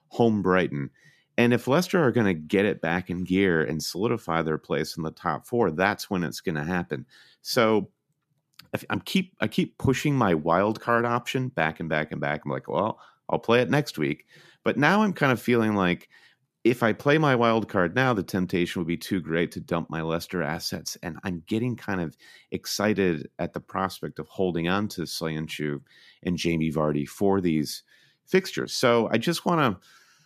home Brighton. And if Leicester are going to get it back in gear and solidify their place in the top four, that's when it's going to happen. So, if I'm keep I keep pushing my wild card option back and back and back. I'm like, well, I'll play it next week. But now I'm kind of feeling like if I play my wild card now, the temptation would be too great to dump my Lester assets, and I'm getting kind of excited at the prospect of holding on to Slay and Jamie Vardy for these fixtures. So I just want to